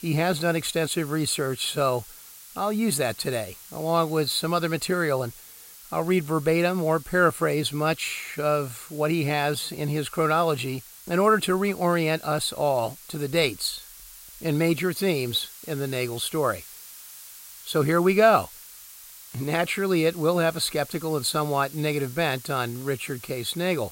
has done extensive research. so i'll use that today, along with some other material, and i'll read verbatim or paraphrase much of what he has in his chronology in order to reorient us all to the dates and major themes in the nagel story. so here we go. naturally, it will have a skeptical and somewhat negative bent on richard k. nagel.